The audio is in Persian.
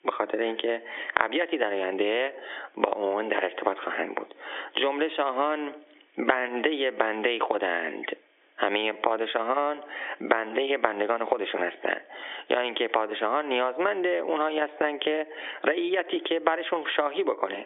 به خاطر اینکه ابیاتی در آینده با اون در ارتباط خواهند بود جمله شاهان بنده بنده خودند همه پادشاهان بنده بندگان خودشون هستند یا اینکه پادشاهان نیازمند اونهایی هستند که رئیتی که برشون شاهی بکنه